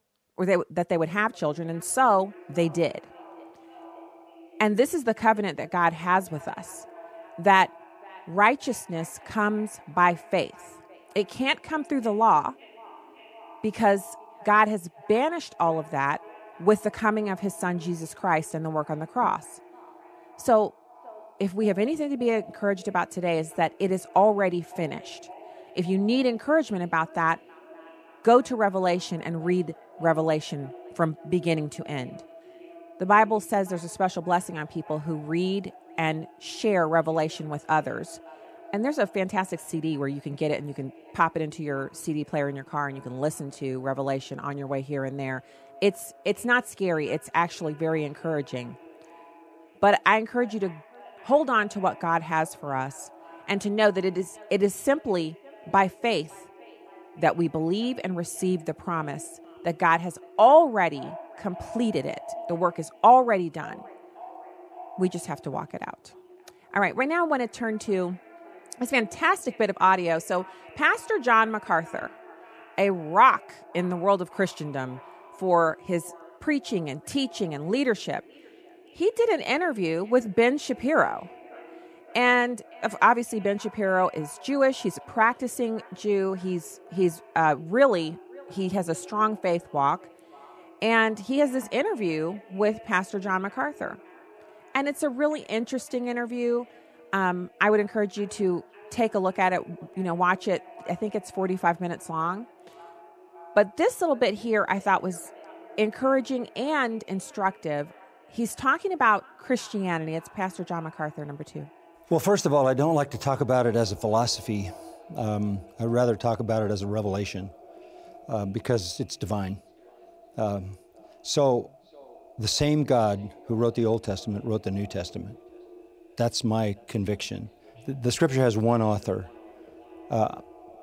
or they, that they would have children and so they did and this is the covenant that god has with us that Righteousness comes by faith, it can't come through the law because God has banished all of that with the coming of His Son Jesus Christ and the work on the cross. So, if we have anything to be encouraged about today, is that it is already finished. If you need encouragement about that, go to Revelation and read Revelation from beginning to end. The Bible says there's a special blessing on people who read and share revelation with others. And there's a fantastic CD where you can get it and you can pop it into your CD player in your car and you can listen to revelation on your way here and there. It's it's not scary, it's actually very encouraging. But I encourage you to hold on to what God has for us and to know that it is it is simply by faith that we believe and receive the promise that God has already completed it. The work is already done. We just have to walk it out. All right. Right now, I want to turn to this fantastic bit of audio. So, Pastor John MacArthur, a rock in the world of Christendom for his preaching and teaching and leadership, he did an interview with Ben Shapiro. And obviously, Ben Shapiro is Jewish, he's a practicing Jew, he's, he's uh, really, he has a strong faith walk. And he has this interview with Pastor John MacArthur and it's a really interesting interview um, i would encourage you to take a look at it you know watch it i think it's 45 minutes long but this little bit here i thought was encouraging and instructive he's talking about christianity it's pastor john macarthur number two well first of all i don't like to talk about it as a philosophy um, i'd rather talk about it as a revelation uh, because it's divine um, so the same God who wrote the Old Testament wrote the New Testament. That's my conviction. The, the scripture has one author. Uh,